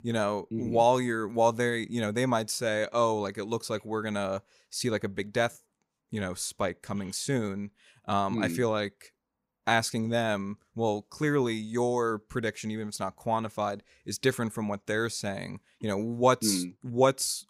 you know, mm-hmm. while you're while they, you know, they might say, "Oh, like it looks like we're going to see like a big death, you know, spike coming soon." Um mm-hmm. I feel like asking them well clearly your prediction even if it's not quantified is different from what they're saying you know what's mm. what's